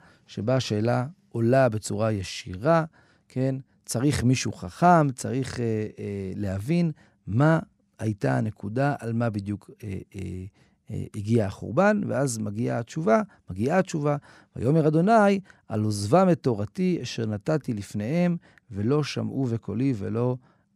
שבה השאלה עולה בצורה ישירה, כן? צריך מישהו חכם, צריך אה, אה, להבין מה הייתה הנקודה, על מה בדיוק אה, אה, אה, הגיע החורבן, ואז מגיעה התשובה, מגיעה התשובה, ויאמר אדוני, על עוזבם את תורתי אשר נתתי לפניהם, ולא שמעו בקולי ולא